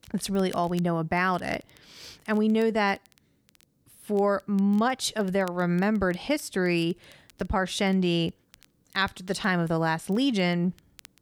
That's really all we know about it. And we know that for much of their remembered history, the Parshendi, after the time of the last legion,